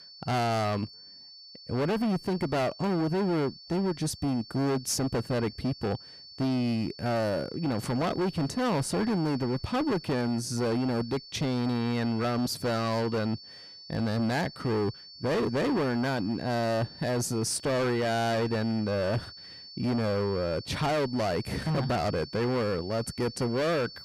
um whatever you think about oh well they were they were just being good sympathetic people the uh you know from what we can tell certainly the republicans uh you know dick cheney and rumsfeld and and then that crew, they, they were not uh, as starry eyed and uh, you know uh, childlike yeah. about it. They were let's get to work.